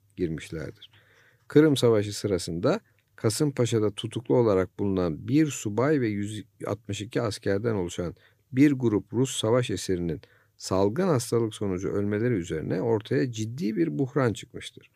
girmişlerdir. Kırım Savaşı sırasında Kasımpaşa'da tutuklu olarak bulunan bir subay ve 162 askerden oluşan bir grup Rus savaş esirinin salgın hastalık sonucu ölmeleri üzerine ortaya ciddi bir buhran çıkmıştır.